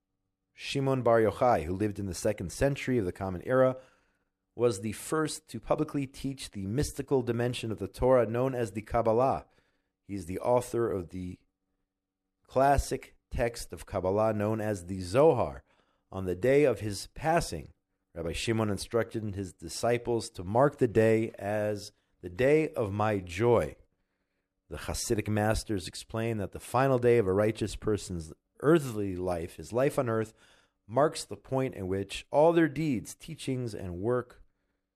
Shimon Bar Yochai, who lived in the second century of the Common Era, was the first to publicly teach the mystical dimension of the Torah known as the Kabbalah. He's the author of the classic. Text of Kabbalah known as the Zohar. On the day of his passing, Rabbi Shimon instructed his disciples to mark the day as the day of my joy. The Hasidic masters explain that the final day of a righteous person's earthly life, his life on earth, marks the point in which all their deeds, teachings, and work